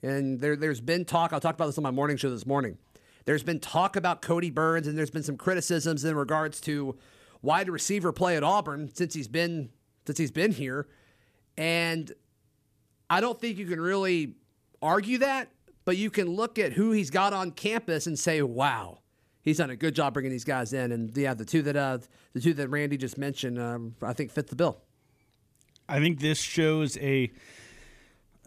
and there, there's been talk. I'll talk about this on my morning show this morning. There's been talk about Cody Burns, and there's been some criticisms in regards to wide receiver play at Auburn since he's been since he's been here. And I don't think you can really argue that, but you can look at who he's got on campus and say, wow, he's done a good job bringing these guys in. And yeah, the two that uh, the two that Randy just mentioned, um, I think fit the bill. I think this shows a